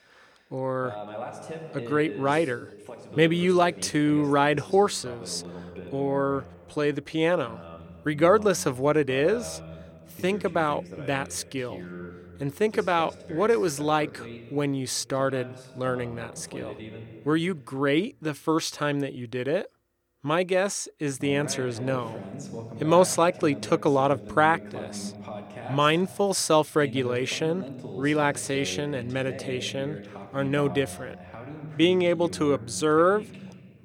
or a great writer? Maybe you like to ride horses or play the piano. Regardless of what it is, think about that skill and think about what it was like when you started learning that skill. Were you great the first time that you did it? My guess is the answer is no. It most likely took a lot of practice. Mindful self regulation, relaxation, and meditation are no different. Being able to observe,